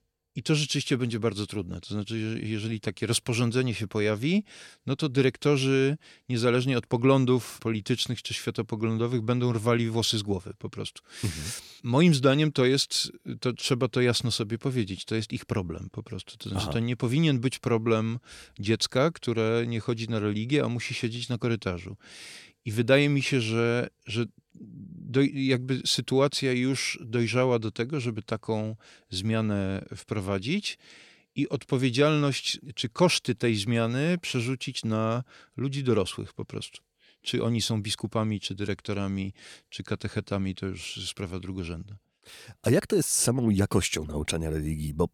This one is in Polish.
i to rzeczywiście będzie bardzo trudne. To znaczy, jeżeli takie rozporządzenie się pojawi, no to dyrektorzy, niezależnie od poglądów politycznych czy światopoglądowych, będą rwali włosy z głowy, po prostu. Mhm. Moim zdaniem to jest, to trzeba to jasno sobie powiedzieć, to jest ich problem, po prostu. To, znaczy, to nie powinien być problem dziecka, które nie chodzi na religię, a musi siedzieć na korytarzu. I wydaje mi się, że, że do, jakby sytuacja już dojrzała do tego, żeby taką zmianę wprowadzić i odpowiedzialność czy koszty tej zmiany przerzucić na ludzi dorosłych po prostu. Czy oni są biskupami, czy dyrektorami, czy katechetami, to już sprawa drugorzędna. A jak to jest z samą jakością nauczania religii? Bo